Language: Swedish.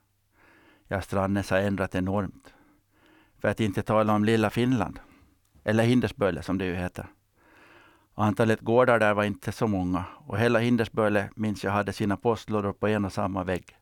Ja, stranden har ändrat enormt. För att inte tala om lilla Finland, eller Hindersböle som det ju heter. Antalet gårdar där var inte så många och hela Hindersböle minns jag hade sina postlådor på ena och samma vägg,